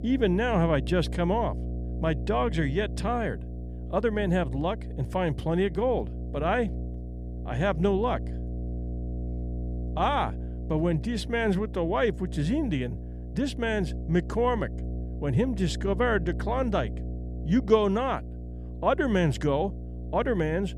even now have I just come off my dogs are yet tired other men have luck and find plenty of gold but I I have no luck ah but when this man's with the wife which is indian this man's mccormick when him discovered de klondike you go not other men's go other men's